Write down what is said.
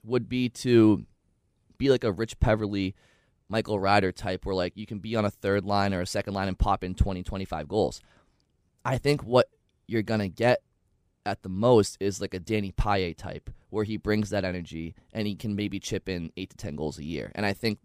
would be to be like a Rich Peverly. Michael Ryder type, where like you can be on a third line or a second line and pop in 20, 25 goals. I think what you're going to get at the most is like a Danny Pie type where he brings that energy and he can maybe chip in eight to 10 goals a year. And I think